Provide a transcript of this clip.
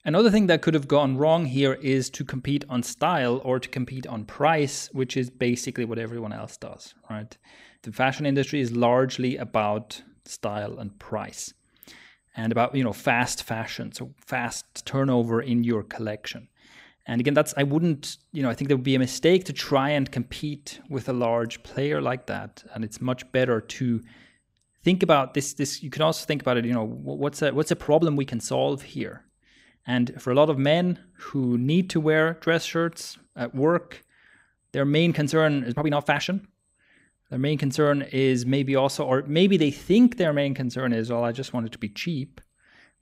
Another thing that could have gone wrong here is to compete on style or to compete on price, which is basically what everyone else does, right? The fashion industry is largely about style and price and about you know fast fashion so fast turnover in your collection and again that's i wouldn't you know i think there would be a mistake to try and compete with a large player like that and it's much better to think about this this you can also think about it you know what's a what's a problem we can solve here and for a lot of men who need to wear dress shirts at work their main concern is probably not fashion their main concern is maybe also, or maybe they think their main concern is, "Well, I just want it to be cheap."